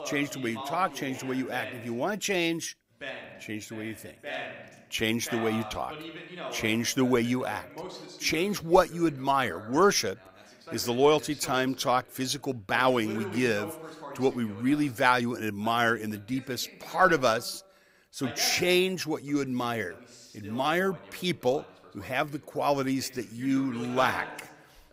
change the way you talk, change the way you act. If you want to change, change the way you think. Change the way you talk. Change the way you act. Change what you admire. Worship is the loyalty, time, talk, physical bowing we give to what we really value and admire in the deepest part of us. So change what you admire. Admire people who have the qualities that you lack.